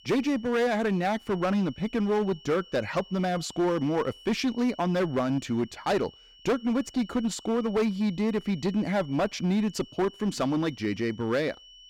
JJ Berea had a knack for running the pick and roll with Dirk that helped the Mavs score more efficiently on their run to a title. Dirk Nowitzki couldn't score the way he did if he didn't have much needed support from someone like JJ Berea.